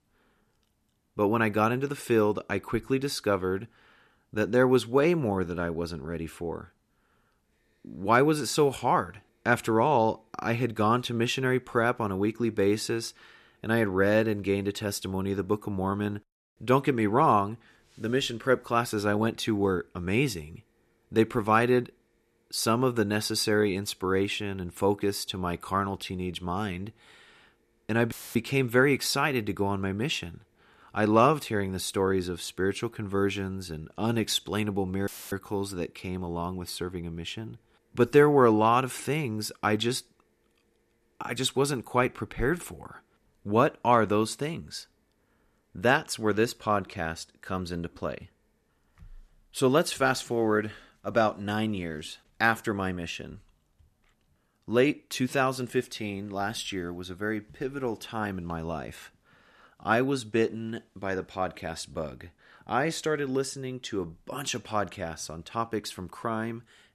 But when I got into the field, I quickly discovered that there was way more that I wasn't ready for. Why was it so hard? After all, I had gone to missionary prep on a weekly basis and I had read and gained a testimony of the Book of Mormon. Don't get me wrong, the mission prep classes I went to were amazing. They provided some of the necessary inspiration and focus to my carnal teenage mind, and I became very excited to go on my mission. I loved hearing the stories of spiritual conversions and unexplainable miracles that came along with serving a mission, but there were a lot of things I just I just wasn't quite prepared for. What are those things? That's where this podcast comes into play. So let's fast forward about 9 years after my mission. Late 2015, last year was a very pivotal time in my life. I was bitten by the podcast bug. I started listening to a bunch of podcasts on topics from crime